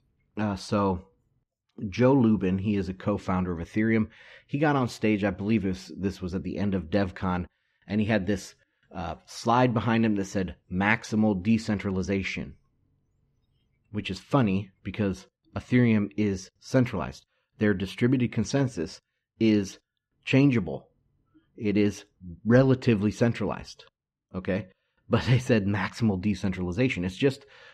uh, so. Joe Lubin, he is a co-founder of Ethereum. He got on stage, I believe it was, this was at the end of DevCon, and he had this uh, slide behind him that said maximal decentralization, which is funny because Ethereum is centralized. Their distributed consensus is changeable. It is relatively centralized. Okay. But they said maximal decentralization. It's just,